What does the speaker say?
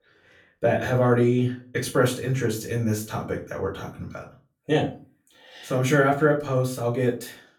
that have already expressed interest in this topic that we're talking about. Yeah. So I'm sure after it posts, I'll get